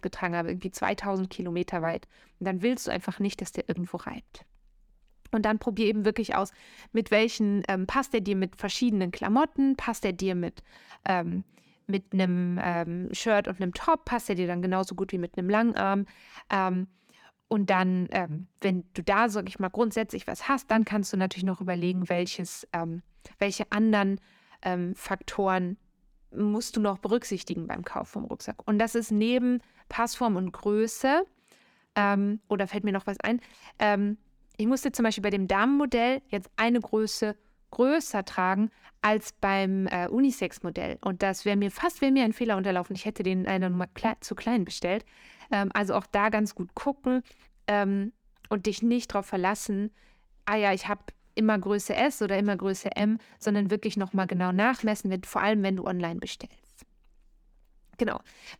getragen habe, irgendwie 2000 Kilometer weit. Und dann willst du einfach nicht, dass der irgendwo reibt. Und dann probier eben wirklich aus, mit welchen, ähm, passt der dir mit verschiedenen Klamotten, passt der dir mit, ähm, mit einem ähm, Shirt und einem Top, passt er dir dann genauso gut wie mit einem Langarm. Ähm, und dann, ähm, wenn du da, sag ich mal, grundsätzlich was hast, dann kannst du natürlich noch überlegen, welches, ähm, welche anderen ähm, Faktoren musst du noch berücksichtigen beim Kauf vom Rucksack. Und das ist neben Passform und Größe, ähm, oder fällt mir noch was ein, ähm, ich musste zum Beispiel bei dem Damenmodell jetzt eine Größe größer tragen als beim äh, Unisex-Modell und das wäre mir fast wie mir ein Fehler unterlaufen. Ich hätte den einer Nummer kle- zu klein bestellt. Ähm, also auch da ganz gut gucken ähm, und dich nicht darauf verlassen, ah ja, ich habe immer Größe S oder immer Größe M, sondern wirklich nochmal genau nachmessen, mit, vor allem wenn du online bestellst. Genau.